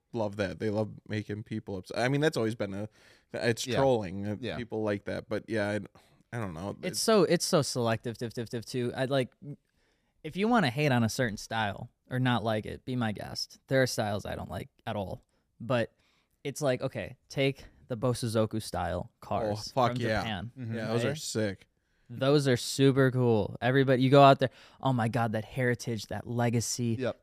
love that they love making people upset. i mean that's always been a it's trolling yeah. Yeah. people like that but yeah i, I don't know it's I'd, so it's so selective too i like if you want to hate on a certain style or not like it, be my guest. There are styles I don't like at all. But it's like, okay, take the Bosozoku style cars oh, fuck from yeah. Japan. Mm-hmm. Right? Yeah, those are sick. Those are super cool. Everybody you go out there, "Oh my god, that heritage, that legacy. Yep.